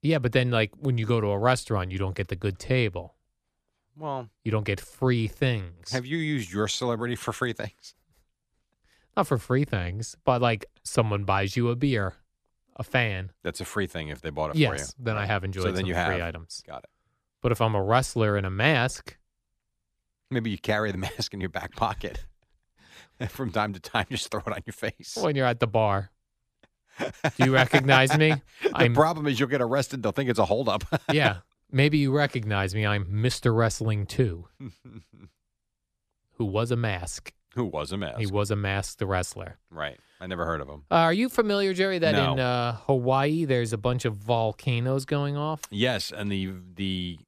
Yeah, but then, like, when you go to a restaurant, you don't get the good table. Well, you don't get free things. Have you used your celebrity for free things? Not for free things, but like someone buys you a beer. A fan. That's a free thing if they bought it yes, for you. Yes, then I have enjoyed so the free have, items. Got it. But if I'm a wrestler in a mask. Maybe you carry the mask in your back pocket. From time to time, just throw it on your face. When you're at the bar. Do you recognize me? the I'm, problem is you'll get arrested. They'll think it's a holdup. yeah. Maybe you recognize me. I'm Mr. Wrestling 2, who was a mask. Who was a mask? He was a masked wrestler. Right. I never heard of them. Uh, are you familiar, Jerry? That no. in uh, Hawaii, there's a bunch of volcanoes going off. Yes, and the the